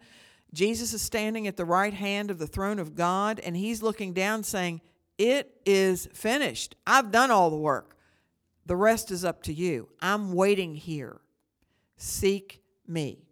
Jesus is standing at the right hand of the throne of God and he's looking down saying, it is finished. I've done all the work. The rest is up to you. I'm waiting here. seek me.